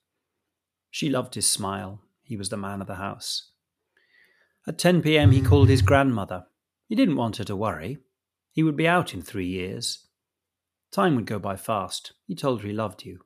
She loved his smile. He was the man of the house. At ten p.m. he called his grandmother. He didn't want her to worry. He would be out in three years. Time would go by fast. He told her he loved you.